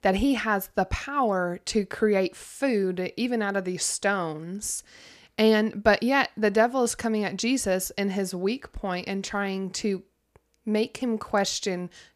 that he has the power to create food even out of these stones and but yet the devil is coming at jesus in his weak point and trying to make him question